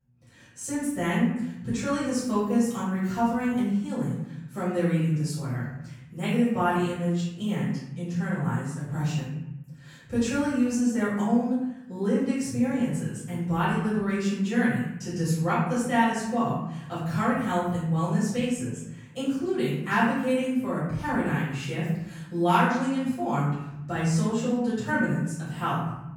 Since then, Patrilli has focused on recovering and healing from their eating disorder, negative body image, and internalized oppression. Patrilli uses their own Lived experiences and body liberation journey to disrupt the status quo of current health and wellness spaces, including advocating for a paradigm shift largely informed by social determinants of health.